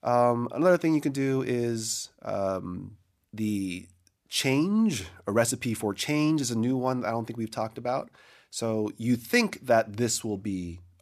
um, another thing you can do is um, the change a recipe for change is a new one that i don't think we've talked about so you think that this will be